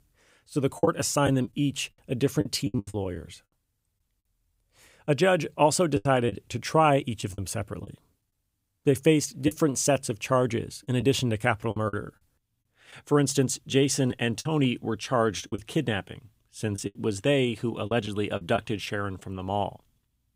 so the court assigned them each a different team of lawyers. A judge also decided to try each of them separately. They faced different sets of charges in addition to capital murder. For instance, Jason and Tony were charged with kidnapping. Since it was they who allegedly abducted Sharon from the mall.